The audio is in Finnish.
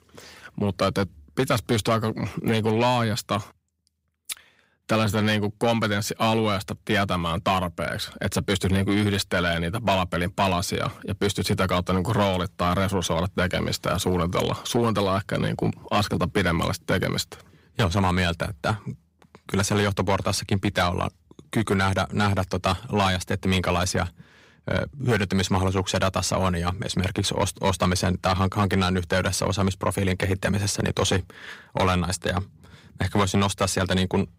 mutta että pitäisi pystyä aika niin kuin laajasta tällaista niin kuin kompetenssialueesta tietämään tarpeeksi, että sä pystyt niin kuin yhdistelemään niitä palapelin palasia ja pystyt sitä kautta niin roolittamaan, resurssoida tekemistä ja suunnitella, suunnitella ehkä niin kuin askelta pidemmälle tekemistä. Joo, samaa mieltä, että kyllä siellä johtoportaassakin pitää olla kyky nähdä, nähdä tota laajasti, että minkälaisia hyödyntämismahdollisuuksia datassa on ja esimerkiksi ostamisen tai hankinnan yhteydessä osaamisprofiilin kehittämisessä niin tosi olennaista ja ehkä voisin nostaa sieltä niin kuin